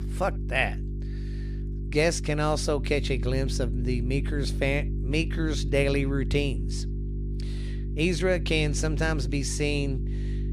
Fuck that! Guests can also catch a glimpse of the Meeker's fa- Meeker's daily routines ezra can sometimes be seen